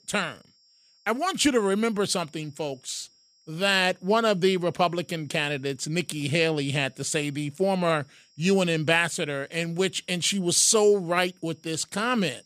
term. I want you to remember something, folks, that one of the Republican candidates, Nikki Haley, had to say, the former UN ambassador, in which and she was so right with this